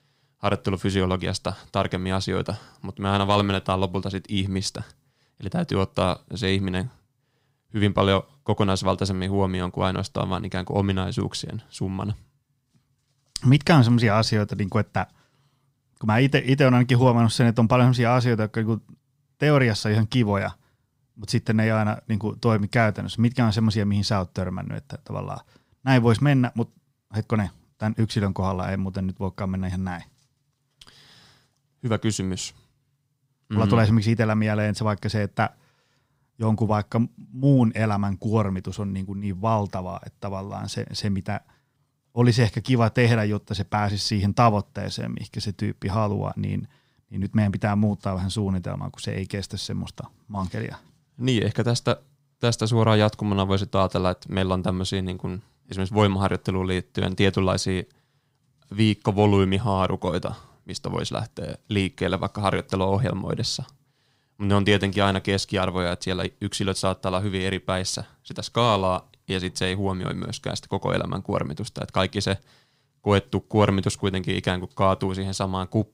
harjoittelufysiologiasta tarkemmin asioita, mutta me aina valmennetaan lopulta sit ihmistä. Eli täytyy ottaa se ihminen hyvin paljon kokonaisvaltaisemmin huomioon kuin ainoastaan vain ikään kuin ominaisuuksien summana. Mitkä on sellaisia asioita, että kun mä itse olen ainakin huomannut sen, että on paljon sellaisia asioita, jotka teoriassa on ihan kivoja, mutta sitten ne ei aina toimi käytännössä. Mitkä on sellaisia, mihin sä oot törmännyt, että tavallaan näin voisi mennä, mutta hetko ne, tämän yksilön kohdalla ei muuten nyt voikaan mennä ihan näin. Hyvä kysymys. Mulla mm-hmm. tulee esimerkiksi itsellä mieleen että se vaikka se, että jonkun vaikka muun elämän kuormitus on niin, niin valtavaa, että tavallaan se, se mitä olisi ehkä kiva tehdä, jotta se pääsisi siihen tavoitteeseen, mikä se tyyppi haluaa, niin, niin nyt meidän pitää muuttaa vähän suunnitelmaa, kun se ei kestä semmoista mankelia. Niin, ehkä tästä, tästä suoraan jatkumana voisi ajatella, että meillä on tämmöisiä niin kuin, esimerkiksi voimaharjoitteluun liittyen tietynlaisia viikkovolyymihaarukoita, mistä voisi lähteä liikkeelle vaikka harjoitteluohjelmoidessa. ohjelmoidessa. Ne on tietenkin aina keskiarvoja, että siellä yksilöt saattaa olla hyvin eri päissä sitä skaalaa, ja sitten se ei huomioi myöskään sitä koko elämän kuormitusta. Et kaikki se koettu kuormitus kuitenkin ikään kuin kaatuu siihen samaan